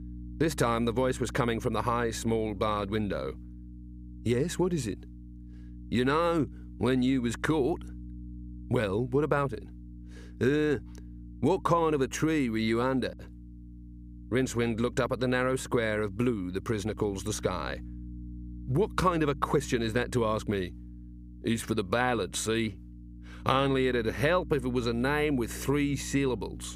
This time the voice was coming from the high, small barred window. Yes, what is it? You know when you was caught. Well, what about it? "'Eh, uh, what kind of a tree were you under?' Rincewind looked up at the narrow square of blue the prisoner calls the sky. "'What kind of a question is that to ask me?' "'It's for the ballad, see. "'Only it'd help if it was a name with three syllables.